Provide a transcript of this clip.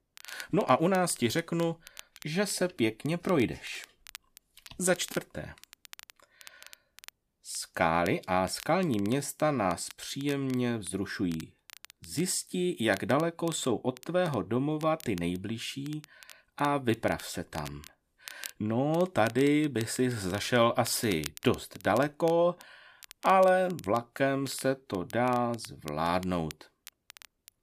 No a u nás ti řeknu, že se pěkně projdeš. Za čtvrté. Skály a skalní města nás příjemně vzrušují. Zjistí, jak daleko jsou od tvého domova ty nejbližší a vyprav se tam. No, tady by si zašel asi dost daleko, ale vlakem se to dá zvládnout.